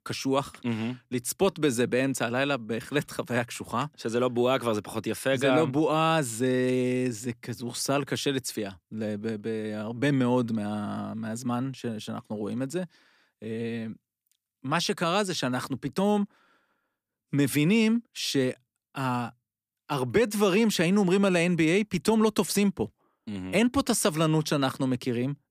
קשוח, uh-huh. לצפות בזה באמצע הלילה בהחלט חוויה קשוחה. שזה לא בועה כבר, זה פחות יפה זה גם. זה לא בועה, זה, זה כזורסל קשה לצפייה, לה, בהרבה מאוד מה, מהזמן שאנחנו רואים את זה. מה שקרה זה שאנחנו פתאום מבינים שהרבה שה, דברים שהיינו אומרים על ה-NBA פתאום לא תופסים פה. Uh-huh. אין פה את הסבלנות שאנחנו מכירים,